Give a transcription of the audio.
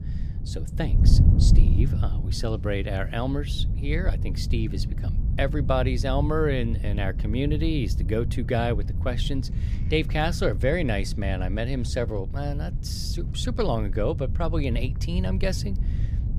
So thanks, Steve. Uh, we celebrate our Elmers here. I think Steve has become everybody's Elmer in, in our community he's the go-to guy with the questions Dave Kassler, a very nice man I met him several man not super long ago but probably in 18 I'm guessing